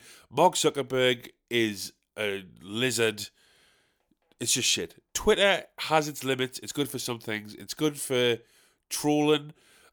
Mark Zuckerberg is. A lizard. It's just shit. Twitter has its limits. It's good for some things. It's good for trolling